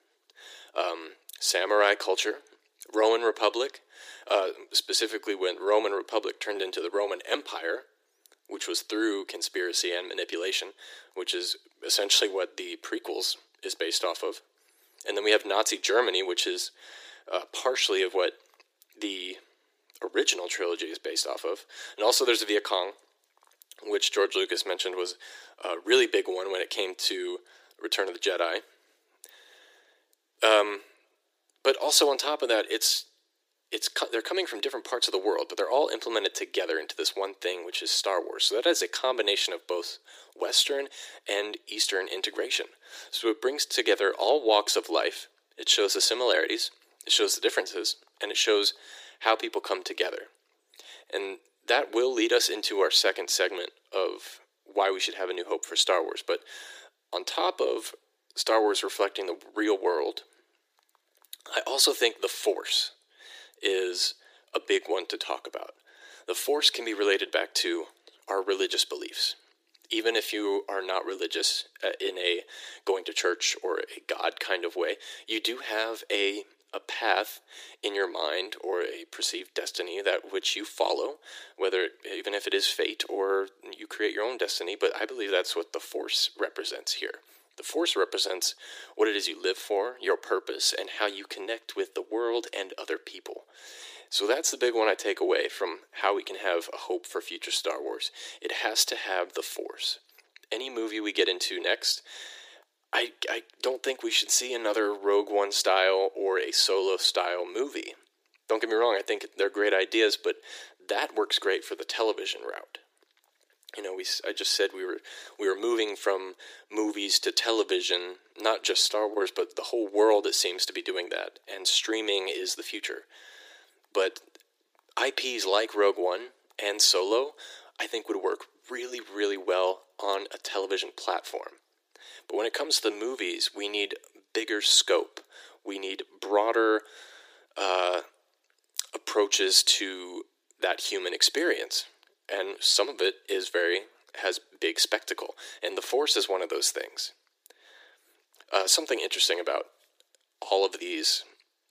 um, samurai culture, Roman Republic, uh, specifically when Roman Republic turned into the Roman Empire, which was through conspiracy and manipulation, which is essentially what the prequels is based off of, and then we have Nazi Germany, which is uh, partially of what the original trilogy is based off of, and also there's a the Viacom. Which George Lucas mentioned was a really big one when it came to Return of the Jedi. Um, but also, on top of that, it's, it's, they're coming from different parts of the world, but they're all implemented together into this one thing, which is Star Wars. So, that is a combination of both Western and Eastern integration. So, it brings together all walks of life, it shows the similarities, it shows the differences, and it shows how people come together. And that will lead us into our second segment of why we should have a new hope for Star Wars. But on top of Star Wars reflecting the real world, I also think the force is a big one to talk about. The force can be related back to our religious beliefs. Even if you are not religious in a going to church or a God kind of way, you do have a a path in your mind or a perceived destiny that which you follow whether even if it is fate or you create your own destiny but i believe that's what the force represents here the force represents what it is you live for your purpose and how you connect with the world and other people so that's the big one i take away from how we can have a hope for future star wars it has to have the force any movie we get into next I, I don't think we should see another Rogue One style or a solo style movie. Don't get me wrong, I think they're great ideas, but that works great for the television route. You know, we, I just said we were, we were moving from movies to television, not just Star Wars, but the whole world it seems to be doing that, and streaming is the future. But IPs like Rogue One and Solo, I think would work really, really well on a television platform. But when it comes to the movies, we need bigger scope. We need broader uh, approaches to that human experience, and some of it is very has big spectacle. And the Force is one of those things. Uh, something interesting about all of these